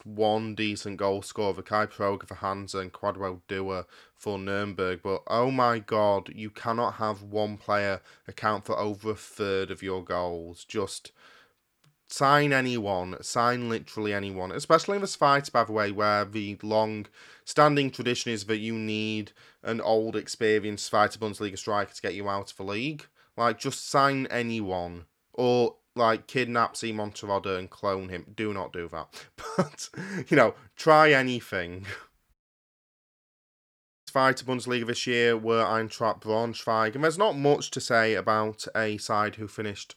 one decent goal scorer Kai Proga for Hansa and Quadwell Doer for Nuremberg. But oh my God, you cannot have one player account for over a third of your goals. Just. Sign anyone, sign literally anyone, especially in this fight, by the way, where the long standing tradition is that you need an old experienced Fighter Bundesliga striker to get you out of the league. Like, just sign anyone, or like, kidnap Simon Torodder and clone him. Do not do that. But, you know, try anything. Fighter Bundesliga this year were Eintracht Braunschweig. And there's not much to say about a side who finished